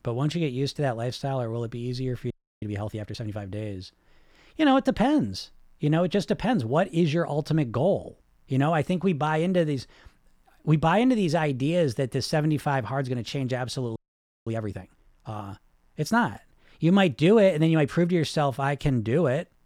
but once you get used to that lifestyle or will it be easier for you to be healthy after 75 days you know it depends you know it just depends what is your ultimate goal you know i think we buy into these we buy into these ideas that the 75 hard is going to change absolutely everything uh it's not you might do it and then you might prove to yourself i can do it